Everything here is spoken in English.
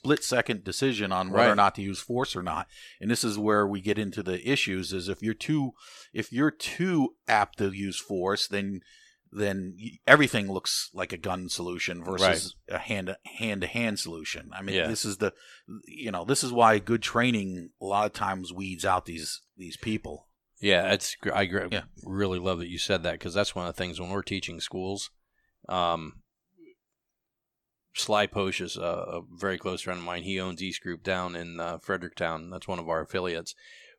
second decision on whether right. or not to use force or not. And this is where we get into the issues: is if you're too if you're too apt to use force, then then everything looks like a gun solution versus right. a hand-to- hand-to-hand hand solution i mean yeah. this is the you know this is why good training a lot of times weeds out these these people yeah it's i gre- yeah. really love that you said that because that's one of the things when we're teaching schools um sly posh is a, a very close friend of mine he owns east group down in uh, fredericktown that's one of our affiliates